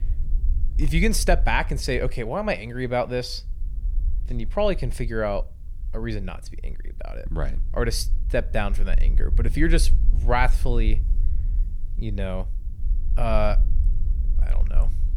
if you can step back and say, okay, why am I angry about this, then you probably can figure out a reason not to be angry about it. Right. Or to step down from that anger. But if you're just wrathfully, you know, uh I don't know,